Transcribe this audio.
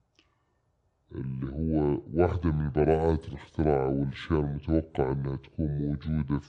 هو واحده من براءات الاختراع او الاشياء المتوقع انها تكون موجوده